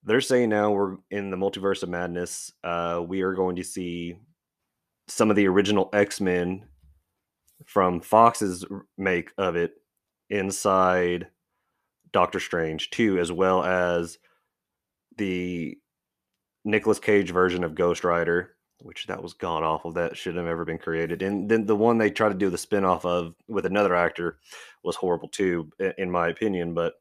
They're saying now we're in the multiverse of madness, uh, we are going to see some of the original X-Men from Fox's make of it inside Doctor Strange 2 as well as the Nicholas Cage version of Ghost Rider, which that was god awful, that should have ever been created. And then the one they tried to do the spinoff of with another actor was horrible too, in my opinion. But